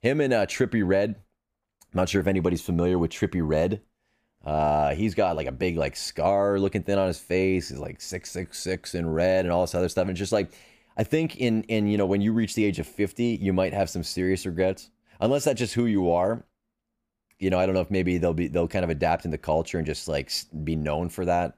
him in uh, Trippy red, I'm not sure if anybody's familiar with Trippy Red. Uh, he's got like a big like scar looking thin on his face. He's like six six six in red and all this other stuff. And just like, I think in in you know when you reach the age of fifty, you might have some serious regrets. Unless that's just who you are. You know, I don't know if maybe they'll be they'll kind of adapt in the culture and just like be known for that.